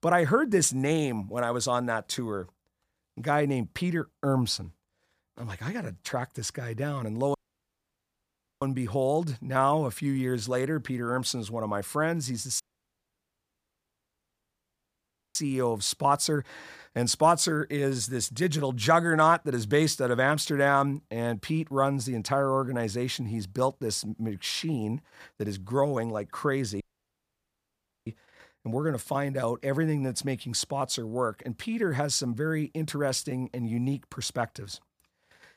But I heard this name when I was on that tour. A guy named Peter Ermsen. I'm like, I gotta track this guy down. And lo and behold, now, a few years later, Peter Ermsen is one of my friends. He's the CEO of Spotzer. And Spotzer is this digital juggernaut that is based out of Amsterdam. And Pete runs the entire organization. He's built this machine that is growing like crazy. And we're going to find out everything that's making spots work. And Peter has some very interesting and unique perspectives.